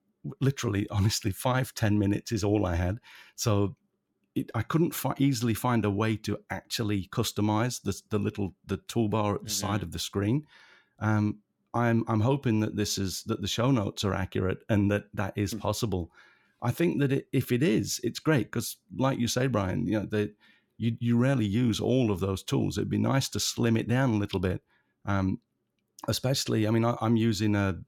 literally, honestly, five ten minutes is all I had, so it, I couldn't fi- easily find a way to actually customize the, the little the toolbar at the mm-hmm. side of the screen. Um, I'm I'm hoping that this is that the show notes are accurate and that that is mm-hmm. possible. I think that it, if it is, it's great because, like you say, Brian, you know, they, you you rarely use all of those tools. It'd be nice to slim it down a little bit, um, especially. I mean, I, I'm using a